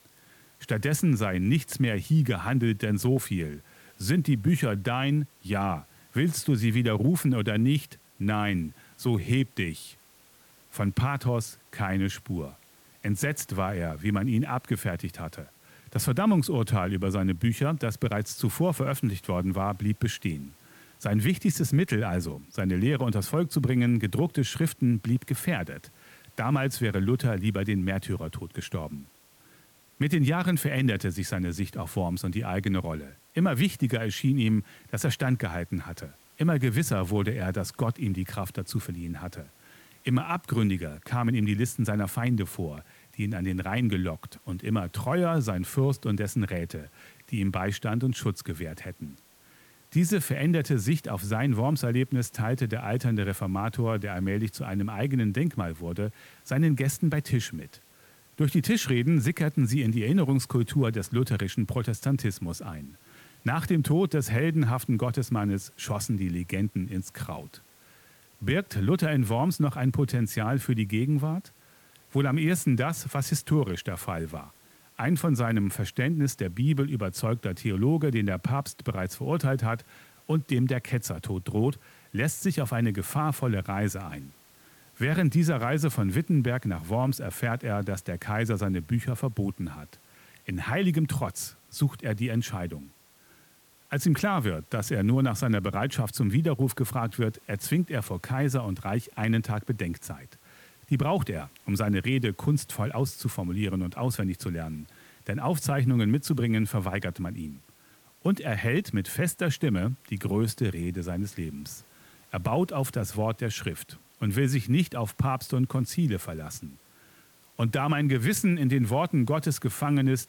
Stattdessen sei nichts mehr hie gehandelt, denn so viel. Sind die Bücher dein? Ja. Willst du sie widerrufen oder nicht? Nein, so heb dich. Von Pathos keine Spur. Entsetzt war er, wie man ihn abgefertigt hatte. Das Verdammungsurteil über seine Bücher, das bereits zuvor veröffentlicht worden war, blieb bestehen. Sein wichtigstes Mittel also, seine Lehre unters Volk zu bringen, gedruckte Schriften, blieb gefährdet. Damals wäre Luther lieber den Märtyrertod gestorben. Mit den Jahren veränderte sich seine Sicht auf Worms und die eigene Rolle. Immer wichtiger erschien ihm, dass er standgehalten hatte. Immer gewisser wurde er, dass Gott ihm die Kraft dazu verliehen hatte. Immer abgründiger kamen ihm die Listen seiner Feinde vor, die ihn an den Rhein gelockt, und immer treuer sein Fürst und dessen Räte, die ihm Beistand und Schutz gewährt hätten. Diese veränderte Sicht auf sein Wormserlebnis teilte der alternde Reformator, der allmählich zu einem eigenen Denkmal wurde, seinen Gästen bei Tisch mit. Durch die Tischreden sickerten sie in die Erinnerungskultur des lutherischen Protestantismus ein. Nach dem Tod des heldenhaften Gottesmannes schossen die Legenden ins Kraut. Birgt Luther in Worms noch ein Potenzial für die Gegenwart? Wohl am ehesten das, was historisch der Fall war. Ein von seinem Verständnis der Bibel überzeugter Theologe, den der Papst bereits verurteilt hat und dem der Ketzertod droht, lässt sich auf eine gefahrvolle Reise ein. Während dieser Reise von Wittenberg nach Worms erfährt er, dass der Kaiser seine Bücher verboten hat. In heiligem Trotz sucht er die Entscheidung. Als ihm klar wird, dass er nur nach seiner Bereitschaft zum Widerruf gefragt wird, erzwingt er vor Kaiser und Reich einen Tag Bedenkzeit. Die braucht er, um seine Rede kunstvoll auszuformulieren und auswendig zu lernen, denn Aufzeichnungen mitzubringen verweigert man ihm. Und er hält mit fester Stimme die größte Rede seines Lebens. Er baut auf das Wort der Schrift und will sich nicht auf Papst und Konzile verlassen. Und da mein Gewissen in den Worten Gottes gefangen ist,